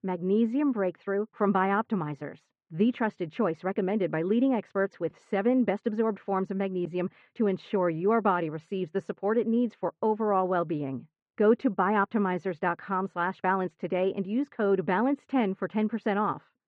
Magnesium breakthrough from Bioptimizers, the trusted choice recommended by leading experts, with seven best-absorbed forms of magnesium to ensure your body receives the support it needs for overall well-being. Go to Bioptimizers.com/balance today and use code Balance10 for 10% off.